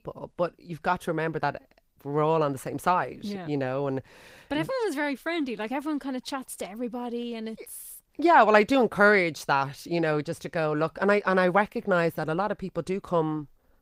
but you've got to remember that we're all on the same side yeah. you know and but everyone was very friendly like everyone kind of chats to everybody and it's yeah well i do encourage that you know just to go look and i and i recognize that a lot of people do come